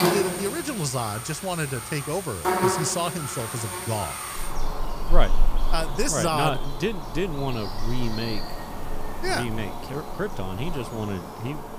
in the original zod just wanted to take over earth because he saw himself as a god right uh, this right. zod now, didn't didn't want to remake yeah. remake K- krypton he just wanted he